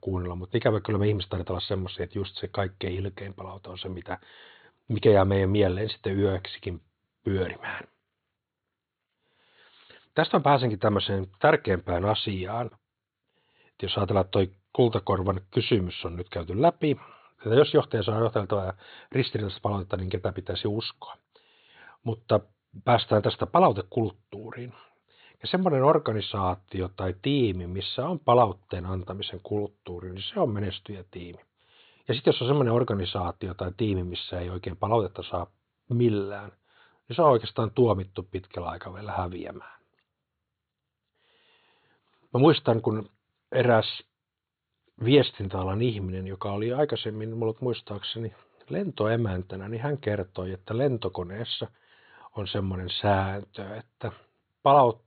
kuunnella, mutta ikävä kyllä me ihmiset tarvitaan olla semmoisia, että just se kaikkein ilkein palaute on se, mikä jää meidän mieleen niin sitten yöksikin pyörimään tästä on pääsenkin tämmöiseen tärkeämpään asiaan. Et jos ajatellaan, että toi kultakorvan kysymys on nyt käyty läpi. Että jos johtaja saa johtajalta ristiriitaista palautetta, niin ketä pitäisi uskoa. Mutta päästään tästä palautekulttuuriin. Ja semmoinen organisaatio tai tiimi, missä on palautteen antamisen kulttuuri, niin se on menestyjä tiimi. Ja sitten jos on semmoinen organisaatio tai tiimi, missä ei oikein palautetta saa millään, niin se on oikeastaan tuomittu pitkällä aikavälillä häviämään. Mä muistan, kun eräs viestintäalan ihminen, joka oli aikaisemmin ollut muistaakseni lentoemäntänä, niin hän kertoi, että lentokoneessa on sellainen sääntö, että